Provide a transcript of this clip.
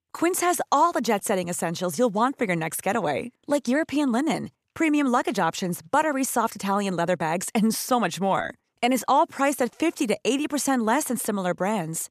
Quince has all the jet-setting essentials you'll want for your next getaway, like European linen. Premium luggage options, buttery soft Italian leather bags, and so much more. And is all priced at 50 to 80% less than similar brands.